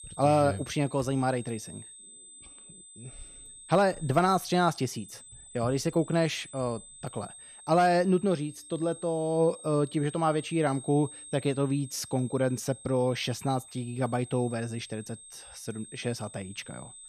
Protože... Ale upřímně jako zajímá ray tracing. Hele, 12-13 tisíc, jo, když se koukneš, uh, Takhle. Ale nutno říct, to tím, že to má větší rámku, tak je to víc konkurence pro 16 GB verzi 4060Tička, jo.